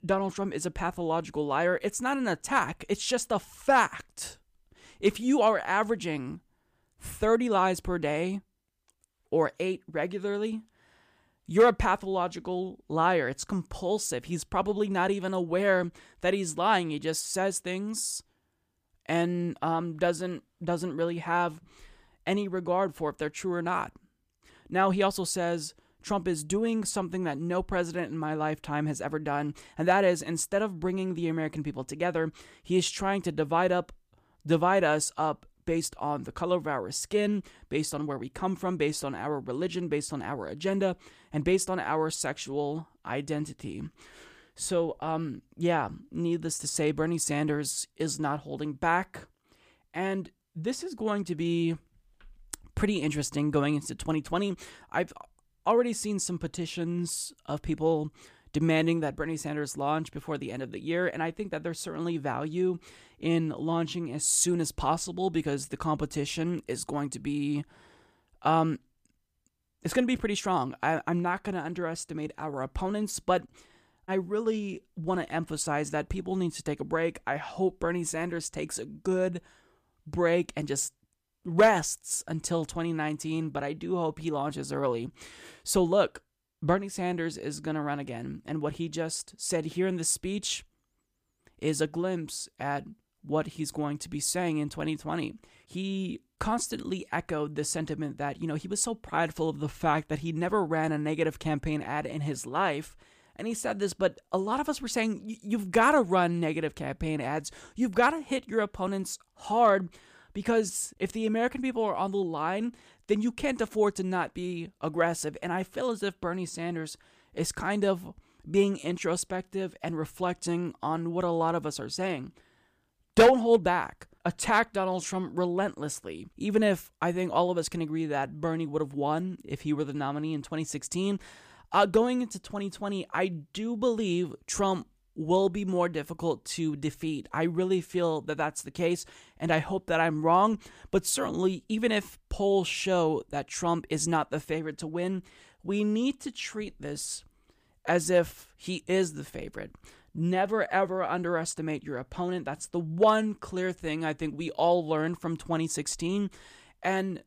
Donald Trump is a pathological liar, it's not an attack. It's just a fact. If you are averaging thirty lies per day or eight regularly, you are a pathological liar. It's compulsive. He's probably not even aware that he's lying. He just says things and um, doesn't doesn't really have. Any regard for if they're true or not. Now he also says Trump is doing something that no president in my lifetime has ever done, and that is instead of bringing the American people together, he is trying to divide up, divide us up based on the color of our skin, based on where we come from, based on our religion, based on our agenda, and based on our sexual identity. So, um, yeah, needless to say, Bernie Sanders is not holding back, and this is going to be. Pretty interesting going into 2020. I've already seen some petitions of people demanding that Bernie Sanders launch before the end of the year. And I think that there's certainly value in launching as soon as possible because the competition is going to be um it's gonna be pretty strong. I, I'm not gonna underestimate our opponents, but I really wanna emphasize that people need to take a break. I hope Bernie Sanders takes a good break and just Rests until 2019, but I do hope he launches early. So look, Bernie Sanders is going to run again, and what he just said here in the speech is a glimpse at what he's going to be saying in 2020. He constantly echoed the sentiment that you know he was so prideful of the fact that he never ran a negative campaign ad in his life, and he said this. But a lot of us were saying y- you've got to run negative campaign ads, you've got to hit your opponents hard. Because if the American people are on the line, then you can't afford to not be aggressive. And I feel as if Bernie Sanders is kind of being introspective and reflecting on what a lot of us are saying. Don't hold back. Attack Donald Trump relentlessly. Even if I think all of us can agree that Bernie would have won if he were the nominee in 2016. Uh, going into 2020, I do believe Trump. Will be more difficult to defeat. I really feel that that's the case, and I hope that I'm wrong. But certainly, even if polls show that Trump is not the favorite to win, we need to treat this as if he is the favorite. Never ever underestimate your opponent. That's the one clear thing I think we all learned from 2016, and